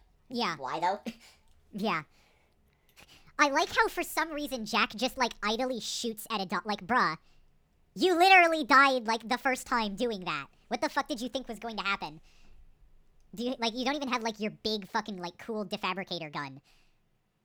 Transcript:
yeah, why though? yeah i like how for some reason jack just like idly shoots at a doll like bruh you literally died like the first time doing that what the fuck did you think was going to happen do you like you don't even have like your big fucking like cool defabricator gun